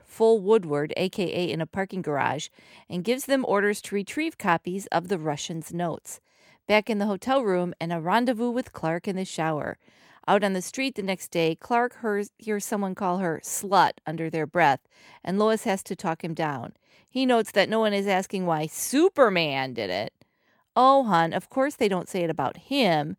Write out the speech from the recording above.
Full Woodward, aka in a parking garage, and gives them orders to retrieve copies of the Russian's notes. Back in the hotel room and a rendezvous with Clark in the shower. Out on the street the next day, Clark hears, hears someone call her slut under their breath, and Lois has to talk him down. He notes that no one is asking why Superman did it oh hun of course they don't say it about him